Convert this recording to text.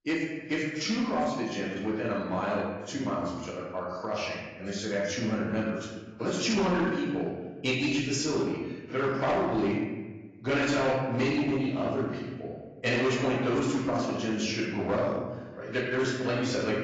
if if two crossFit gyms within a mile two miles of each other are crushing and they say they have 200 members well that's 200 people in each facility that are probably going to tell many, many other people, and at which point those two CrossFit gyms should grow. right there, There's, like you said, like